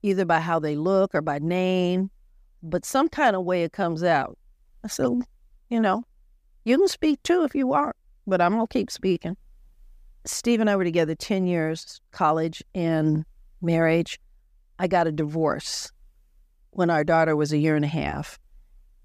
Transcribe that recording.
either by how they look or by name, but some kind of way it comes out. I so, said, you know, you can speak too if you want, but I'm gonna keep speaking. Steve and I were together ten years, college and marriage. I got a divorce when our daughter was a year and a half.